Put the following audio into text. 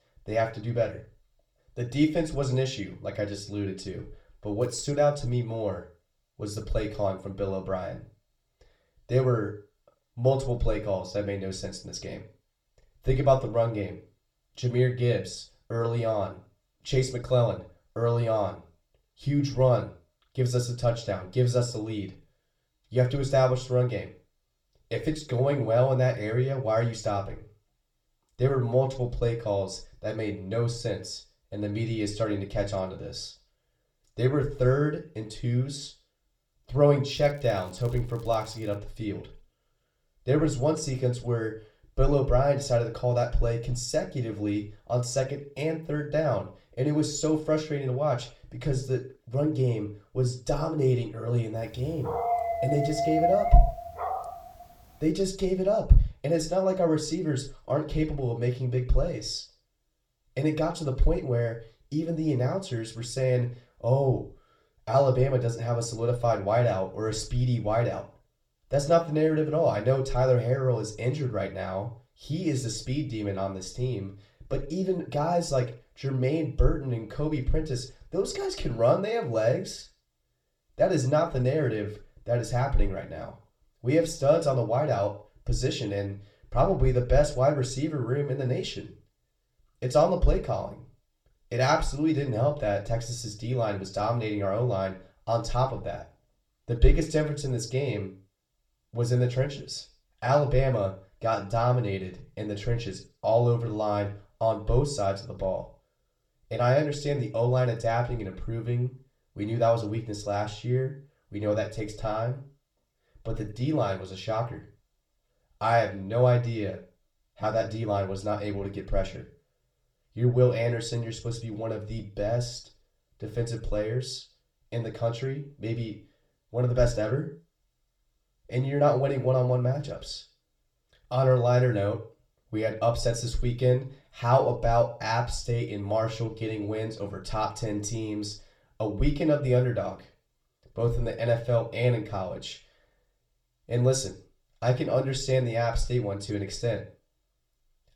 they have to do better. The defense was an issue, like I just alluded to, but what stood out to me more was the play calling from Bill O'Brien. There were multiple play calls that made no sense in this game. Think about the run game. Jameer Gibbs early on, Chase McClellan early on, huge run gives us a touchdown, gives us the lead. You have to establish the run game. If it's going well in that area, why are you stopping? there were multiple play calls that made no sense and the media is starting to catch on to this they were third and twos throwing check downs hoping for blocks to get up the field there was one sequence where bill o'brien decided to call that play consecutively on second and third down and it was so frustrating to watch because the run game was dominating early in that game and they just gave it up they just gave it up. And it's not like our receivers aren't capable of making big plays. And it got to the point where even the announcers were saying, oh, Alabama doesn't have a solidified wideout or a speedy wideout. That's not the narrative at all. I know Tyler Harrell is injured right now, he is the speed demon on this team. But even guys like Jermaine Burton and Kobe Prentice, those guys can run, they have legs. That is not the narrative that is happening right now. We have studs on the wideout position and probably the best wide receiver room in the nation. It's on the play calling. It absolutely didn't help that Texas's D-line was dominating our O-line on top of that. The biggest difference in this game was in the trenches. Alabama got dominated in the trenches all over the line on both sides of the ball. And I understand the O-line adapting and improving. We knew that was a weakness last year. We know that takes time. But the D line was a shocker. I have no idea how that D line was not able to get pressure. You're Will Anderson. You're supposed to be one of the best defensive players in the country, maybe one of the best ever. And you're not winning one on one matchups. On our liner note, we had upsets this weekend. How about App State and Marshall getting wins over top 10 teams? A weekend of the underdog, both in the NFL and in college and listen, i can understand the app state one to an extent.